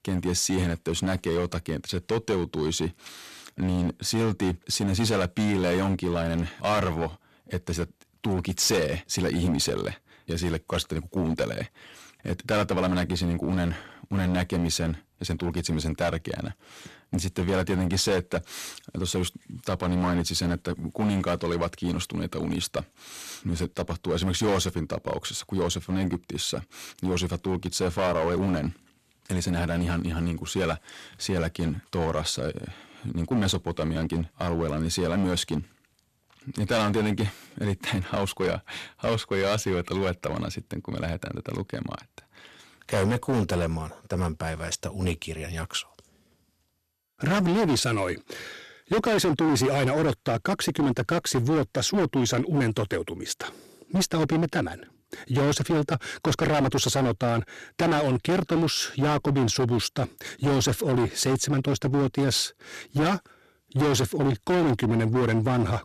kenties siihen, että jos näkee jotakin, että se toteutuisi, niin silti siinä sisällä piilee jonkinlainen arvo – että sitä tulkitsee sille ihmiselle ja sille, kuka niin kuuntelee. Et tällä tavalla mä näkisin niin unen, unen, näkemisen ja sen tulkitsemisen tärkeänä. Niin sitten vielä tietenkin se, että tuossa just Tapani mainitsi sen, että kuninkaat olivat kiinnostuneita unista. Niin se tapahtuu esimerkiksi Joosefin tapauksessa, kun Joosef on Egyptissä. Joosefat tulkitsee Faaraolle unen. Eli se nähdään ihan, ihan niin kuin siellä, sielläkin Toorassa, niin kuin Mesopotamiankin alueella, niin siellä myöskin ja täällä on tietenkin erittäin hauskoja, hauskoja asioita luettavana sitten, kun me lähdetään tätä lukemaan. Että. Käymme kuuntelemaan tämänpäiväistä unikirjan jaksoa. Rav Levi sanoi, jokaisen tulisi aina odottaa 22 vuotta suotuisan unen toteutumista. Mistä opimme tämän? Joosefilta, koska raamatussa sanotaan, tämä on kertomus Jaakobin suvusta. Joosef oli 17-vuotias ja Joosef oli 30 vuoden vanha,